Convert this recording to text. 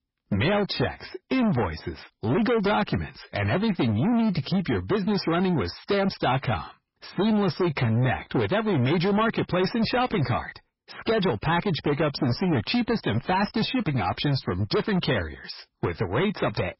Mail checks, invoices, legal documents, and everything you need to keep your business running with Stamps.com seamlessly connect with every major marketplace and shopping cart. Schedule package pickups and see your cheapest and fastest shipping options from different carriers. With rates up to